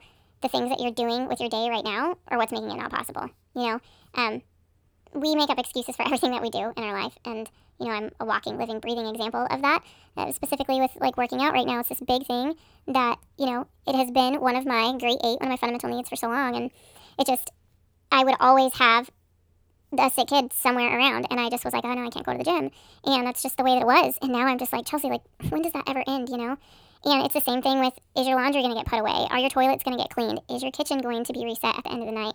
The things that you're doing with your day right now, or what's making it not possible, you know, um, we make up excuses for everything that we do in our life. And, you know, I'm a walking, living, breathing example of that uh, specifically with like working out right now, it's this big thing that, you know, it has been one of my great eight, one of my fundamental needs for so long. And, it just, I would always have a sick kid somewhere around. And I just was like, oh no, I can't go to the gym. And that's just the way that it was. And now I'm just like, Chelsea, like, when does that ever end, you know? And it's the same thing with is your laundry going to get put away? Are your toilets going to get cleaned? Is your kitchen going to be reset at the end of the night?